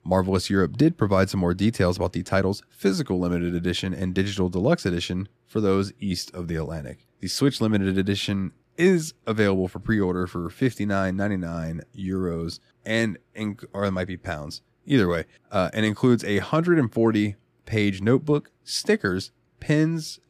Marvelous Europe did provide some more details about the titles physical limited edition and digital deluxe edition for those east of the Atlantic. The Switch limited edition is available for pre order for 59.99 euros and or it might be pounds, either way, uh, and includes a 140 page notebook, stickers. Pins,